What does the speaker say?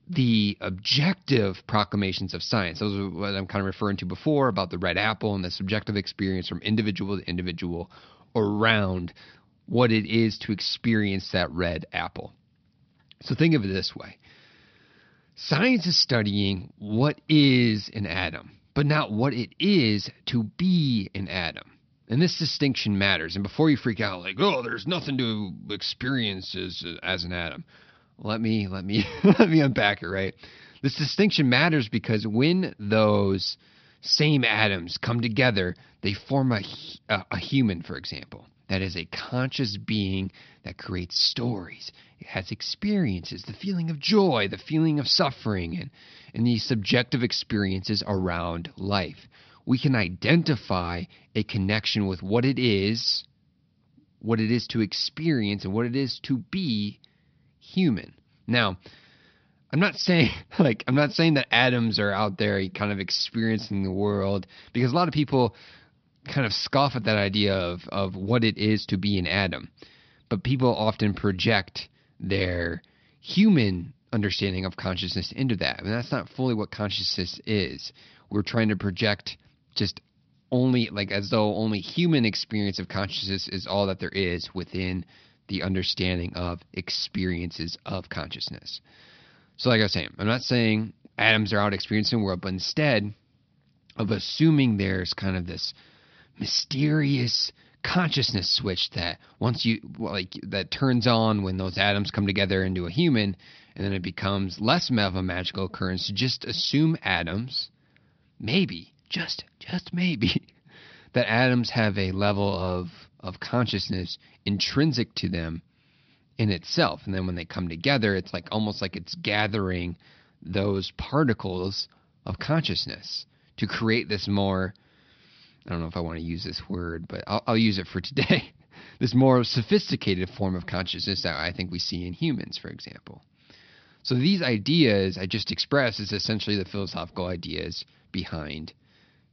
the objective proclamations of science. Those are what I'm kind of referring to before about the red apple and the subjective experience from individual to individual around what it is to experience that red apple. So think of it this way science is studying what is an atom but not what it is to be an atom. And this distinction matters. And before you freak out like, oh, there's nothing to experience as, as an atom. Let me, let me, let me unpack it, right? This distinction matters because when those same atoms come together, they form a, a, a human, for example, that is a conscious being that creates stories, it has experiences, the feeling of joy, the feeling of suffering, and, and these subjective experiences around life. We can identify a connection with what it is, what it is to experience, and what it is to be human. Now, I'm not saying like I'm not saying that atoms are out there kind of experiencing the world, because a lot of people kind of scoff at that idea of of what it is to be an atom. But people often project their human understanding of consciousness into that. I and mean, that's not fully what consciousness is. We're trying to project just only like as though only human experience of consciousness is all that there is within the understanding of experiences of consciousness. So like I was saying, I'm not saying atoms are out experiencing the world, but instead of assuming there's kind of this mysterious consciousness switch that once you like that turns on when those atoms come together into a human and then it becomes less of a magical occurrence just assume atoms maybe just just maybe that atoms have a level of of consciousness intrinsic to them in itself and then when they come together it's like almost like it's gathering those particles of consciousness to create this more I don't know if I want to use this word, but I'll, I'll use it for today. this more sophisticated form of consciousness that I think we see in humans, for example. So, these ideas I just expressed is essentially the philosophical ideas behind